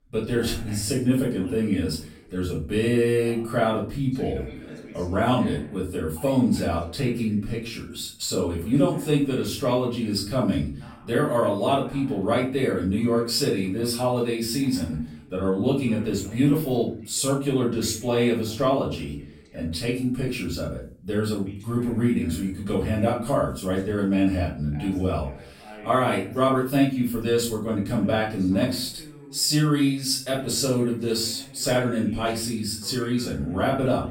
but there's a the significant thing is there's a big crowd of people Around it with their phones out taking pictures. So, if you don't think that astrology is coming, there are a lot of people right there in New York City this holiday season that are looking at this beautiful circular display of astrology and taking pictures of it. There's a group of readings where you could go hand out cards right there in Manhattan and do well. All right, Robert, thank you for this. We're going to come back in the next. Series episode of this Saturn in Pisces series and wrap it up